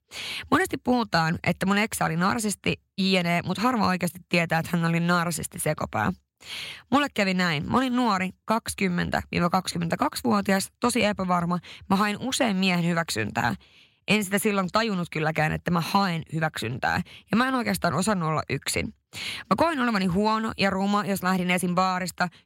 Monesti puhutaan, että mun ex oli narsisti, jne, mutta harva oikeasti tietää, että hän oli narsisti sekopää. Mulle kävi näin. Mä olin nuori, 20-22-vuotias, tosi epävarma. Mä hain usein miehen hyväksyntää en sitä silloin tajunnut kylläkään, että mä haen hyväksyntää. Ja mä en oikeastaan osannut olla yksin. Mä koin olevani huono ja ruma, jos lähdin esim. baarista